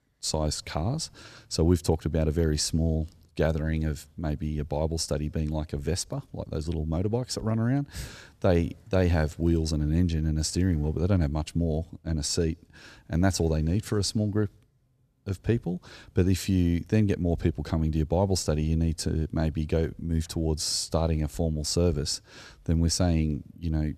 sized cars so we've talked about a very small gathering of maybe a bible study being like a vespa like those little motorbikes that run around they they have wheels and an engine and a steering wheel but they don't have much more and a seat and that's all they need for a small group of people but if you then get more people coming to your bible study you need to maybe go move towards starting a formal service then we're saying you know